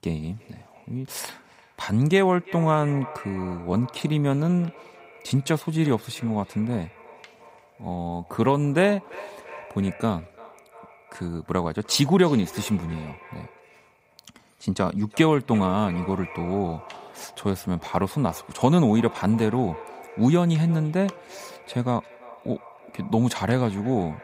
게임. 네. 반개월 동안 그, 원킬이면은, 진짜 소질이 없으신 것 같은데, 어, 그런데, 보니까, 그, 뭐라고 하죠? 지구력은 있으신 분이에요. 네. 진짜, 6개월 동안 이거를 또, 저였으면 바로 손놨을 거고, 저는 오히려 반대로, 우연히 했는데, 제가, 어, 이렇게 너무 잘해가지고,